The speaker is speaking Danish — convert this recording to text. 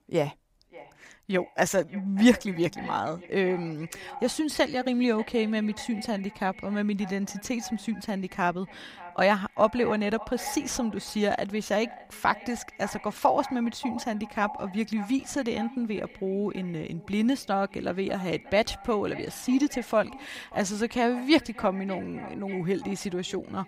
Uh, yeah. Jo, altså virkelig, virkelig meget. Øhm, jeg synes selv, jeg er rimelig okay med mit synshandicap og med min identitet som synshandicappet. Og jeg oplever netop præcis som du siger, at hvis jeg ikke faktisk altså går forrest med mit synshandicap og virkelig viser det enten ved at bruge en, en blindestok eller ved at have et badge på eller ved at sige det til folk, altså så kan jeg virkelig komme i nogle, nogle uheldige situationer.